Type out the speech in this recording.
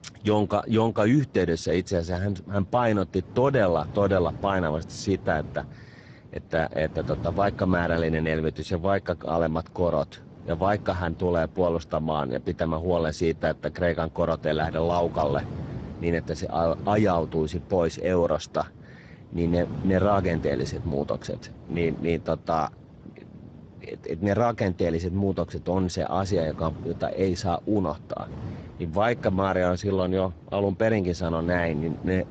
jonka, jonka yhteydessä itse asiassa hän, hän painotti todella, todella painavasti sitä, että, että, että, että tota, vaikka määrällinen elvytys ja vaikka alemmat korot ja vaikka hän tulee puolustamaan ja pitämään huolen siitä, että Kreikan korot ei lähde laukalle niin, että se ajautuisi pois eurosta niin ne, ne rakenteelliset muutokset, niin, niin tota, että et ne rakenteelliset muutokset on se asia, joka, jota ei saa unohtaa. Niin vaikka Marja on silloin jo alun perinkin sanonut näin, niin ne